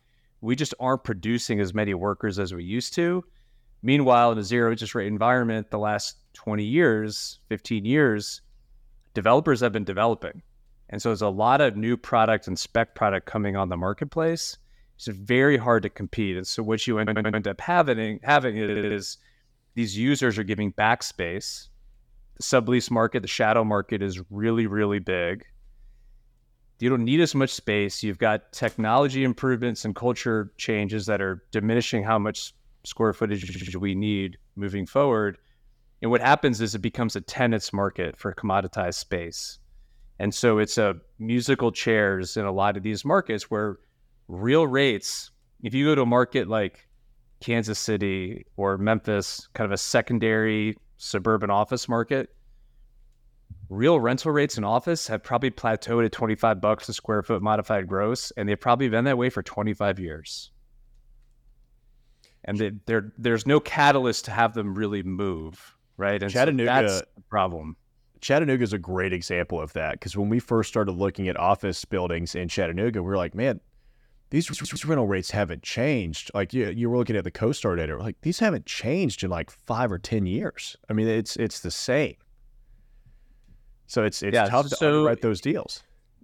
We just aren't producing as many workers as we used to. Meanwhile, in a zero interest rate environment, the last 20 years, 15 years, developers have been developing. And so there's a lot of new product and spec product coming on the marketplace. It's very hard to compete. And so, what you end up having, having is these users are giving back space. The sublease market, the shadow market is really, really big. You don't need as much space. You've got technology improvements and culture changes that are diminishing how much square footage we need moving forward. And what happens is it becomes a tenants market for commoditized space. And so it's a musical chairs in a lot of these markets where real rates, if you go to a market like Kansas City or Memphis, kind of a secondary suburban office market. Real rental rates in office have probably plateaued at twenty five bucks a square foot, modified gross, and they've probably been that way for twenty five years. And they, there's no catalyst to have them really move, right? And so that's a problem. Chattanooga is a great example of that because when we first started looking at office buildings in Chattanooga, we were like, man, these rental rates haven't changed. Like you, you were looking at the CoStar data, like these haven't changed in like five or ten years. I mean, it's it's the same. So, it's, it's yeah, tough so, to overwrite those deals.